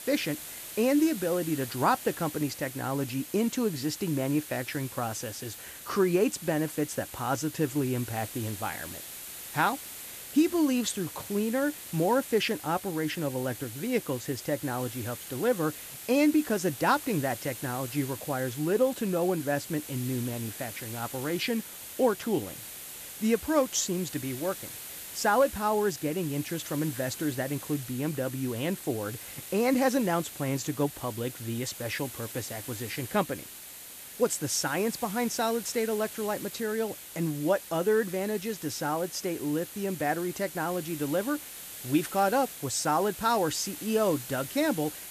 and the ability to drop the company's technology into existing manufacturing processes creates benefits that positively impact the environment. How? He believes through cleaner, more efficient operation of electric vehicles his technology helps deliver and because adopting that technology requires little to no investment in new manufacturing operation or tooling. The approach seems to be working. Solid Power is getting interest from investors that include BMW and Ford and has announced plans to go public via special purpose acquisition company. What's the science behind solid state electrolyte material and what other advantages does solid state lithium battery technology deliver? We've caught up with Solid Power CEO Doug Campbell